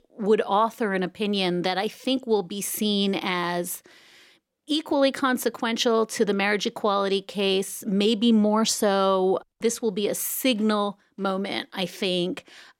would author an opinion that I think will be seen as. Equally consequential to the marriage equality case, maybe more so, this will be a signal moment, I think,